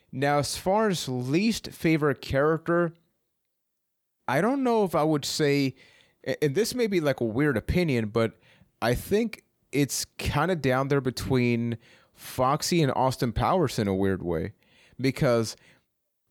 now as far as least favorite character I don't know if I would say and this may be like a weird opinion but I think it's kind of down there between Foxy and Austin Powers in a weird way because